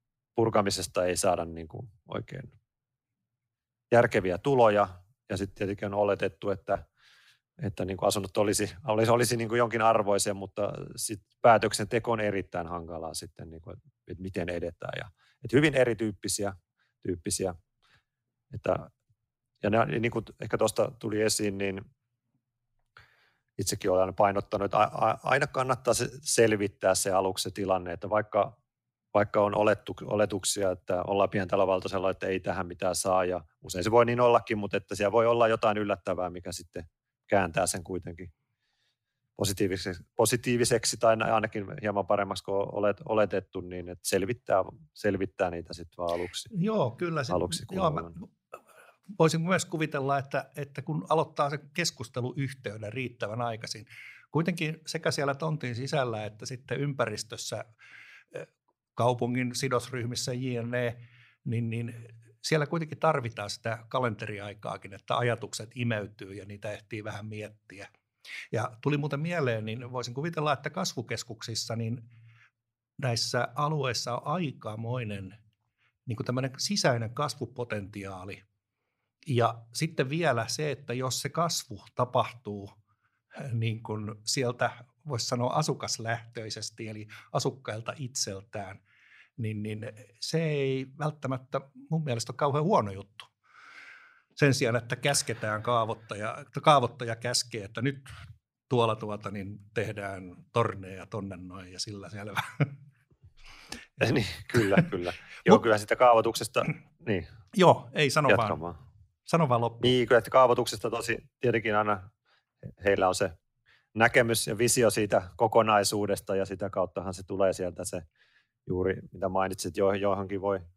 purkamisesta ei saada niin kuin oikein järkeviä tuloja ja sitten tietenkin on oletettu, että, että niin kuin asunnot olisi, olisi, olisi niin kuin jonkin arvoisia, mutta sitten päätöksenteko on erittäin hankalaa sitten, niin kuin, että miten edetään. Ja, että hyvin erityyppisiä. Tyyppisiä. Että, ja niin kuin ehkä tuosta tuli esiin, niin itsekin olen painottanut, että aina kannattaa selvittää se aluksi se tilanne, että vaikka, vaikka on oletuksia, että ollaan pientalovaltaisella, että ei tähän mitään saa. Ja usein se voi niin ollakin, mutta että siellä voi olla jotain yllättävää, mikä sitten kääntää sen kuitenkin positiiviseksi. positiiviseksi tai ainakin hieman paremmaksi kuin oletettu, niin että selvittää, selvittää niitä sitten vaan aluksi. Joo, kyllä. Aluksi, mä mä voisin myös kuvitella, että, että kun aloittaa se keskusteluyhteyden riittävän aikaisin, kuitenkin sekä siellä tontin sisällä että sitten ympäristössä, kaupungin sidosryhmissä JNE, niin, niin siellä kuitenkin tarvitaan sitä kalenteriaikaakin, että ajatukset imeytyy ja niitä ehtii vähän miettiä. Ja tuli muuten mieleen, niin voisin kuvitella, että kasvukeskuksissa niin näissä alueissa on aikamoinen niin kuin sisäinen kasvupotentiaali. Ja sitten vielä se, että jos se kasvu tapahtuu niin kuin sieltä voisi sanoa asukaslähtöisesti, eli asukkailta itseltään, niin, niin, se ei välttämättä mun mielestä ole kauhean huono juttu. Sen sijaan, että käsketään kaavottaja, että kaavottaja käskee, että nyt tuolla tuolta niin tehdään torneja tonne noin ja sillä selvä. Ja, niin, kyllä, kyllä. Joo, kyllä sitä kaavoituksesta. niin. Joo, ei sano vaan, vaan. Sano vaan loppuun. Niin, kyllä, että kaavoituksesta tosi tietenkin aina heillä on se näkemys ja visio siitä kokonaisuudesta ja sitä kauttahan se tulee sieltä se juuri mitä mainitsit, johonkin voi